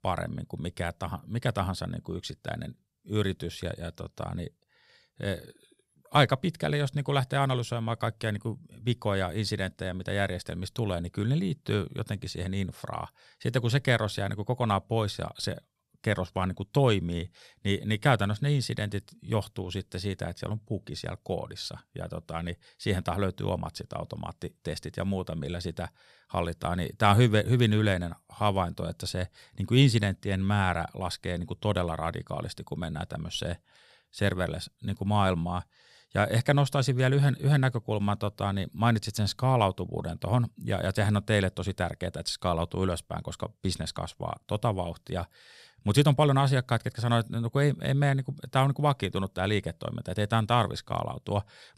paremmin kuin mikä, tahan, mikä tahansa niinku yksittäinen yritys. ja, ja tota, niin, e, Aika pitkälle, jos niin kuin lähtee analysoimaan kaikkia niin vikoja, insidenttejä, mitä järjestelmissä tulee, niin kyllä ne liittyy jotenkin siihen infraa. Sitten kun se kerros jää niin kuin kokonaan pois ja se kerros vaan niin kuin toimii, niin, niin käytännössä ne insidentit johtuu sitten siitä, että siellä on puki siellä koodissa. Ja tota, niin siihen taas löytyy omat sitä automaattitestit ja muuta, millä sitä hallitaan. Niin tämä on hyvin yleinen havainto, että se insidenttien niin määrä laskee niin kuin todella radikaalisti, kun mennään tämmöiseen serverille niin maailmaa. Ja ehkä nostaisin vielä yhden, yhden näkökulman, tota, niin mainitsit sen skaalautuvuuden tuohon, ja, ja sehän on teille tosi tärkeää, että se skaalautuu ylöspäin, koska bisnes kasvaa tota vauhtia. Mutta sitten on paljon asiakkaita, jotka sanoo, että no, niinku, tämä on niinku vakiintunut tämä liiketoiminta, että ei tämän tarvitse skaalautua.